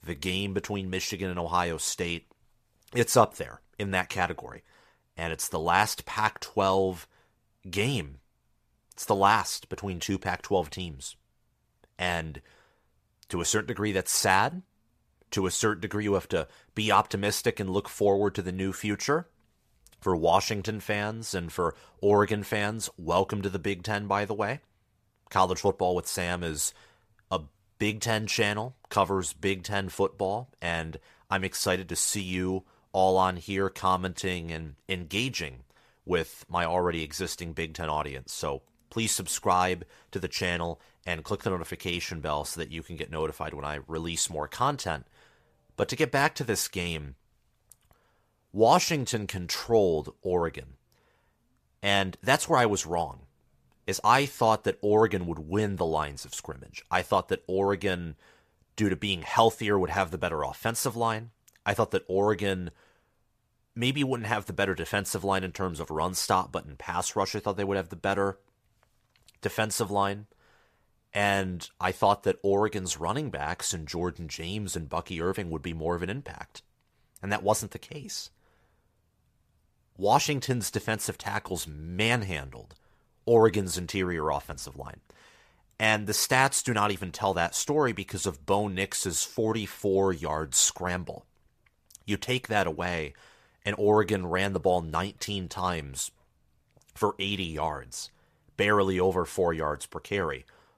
the game between Michigan and Ohio State. It's up there in that category, and it's the last Pac 12 game it's the last between two pac 12 teams and to a certain degree that's sad to a certain degree you have to be optimistic and look forward to the new future for washington fans and for oregon fans welcome to the big ten by the way college football with sam is a big ten channel covers big ten football and i'm excited to see you all on here commenting and engaging with my already existing big ten audience so Please subscribe to the channel and click the notification bell so that you can get notified when I release more content. But to get back to this game, Washington controlled Oregon. And that's where I was wrong. Is I thought that Oregon would win the lines of scrimmage. I thought that Oregon, due to being healthier, would have the better offensive line. I thought that Oregon maybe wouldn't have the better defensive line in terms of run stop, but in pass rush, I thought they would have the better. Defensive line. And I thought that Oregon's running backs and Jordan James and Bucky Irving would be more of an impact. And that wasn't the case. Washington's defensive tackles manhandled Oregon's interior offensive line. And the stats do not even tell that story because of Bo Nix's 44 yard scramble. You take that away, and Oregon ran the ball 19 times for 80 yards. Barely over four yards per carry.